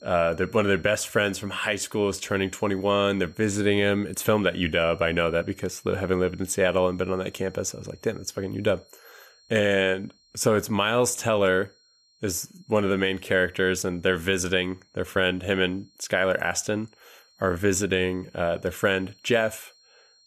Uh, they're, one of their best friends from high school is turning 21 they're visiting him it's filmed at uw i know that because having lived in seattle and been on that campus i was like damn that's fucking uw and so it's miles teller is one of the main characters and they're visiting their friend him and skylar aston are visiting uh, their friend jeff